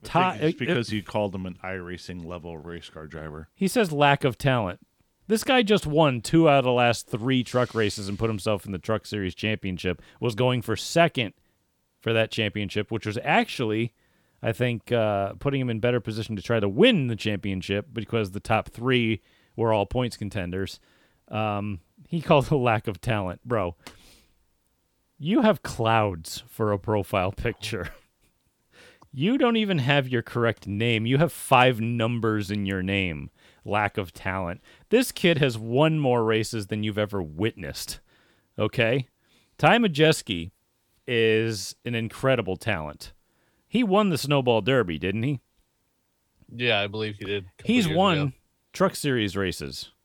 it's because he called him an i-racing level race car driver he says lack of talent this guy just won two out of the last three truck races and put himself in the truck series championship was going for second for that championship which was actually i think uh, putting him in better position to try to win the championship because the top three were all points contenders um, he called it a lack of talent bro you have clouds for a profile picture oh. You don't even have your correct name. You have five numbers in your name. Lack of talent. This kid has won more races than you've ever witnessed. Okay. Ty Majeski is an incredible talent. He won the snowball derby, didn't he? Yeah, I believe he did. He's won ago. truck series races.